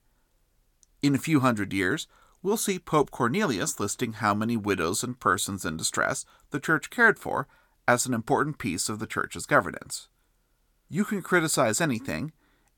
In a few hundred years, we'll see Pope Cornelius listing how many widows and persons in distress the Church cared for as an important piece of the Church's governance. You can criticize anything,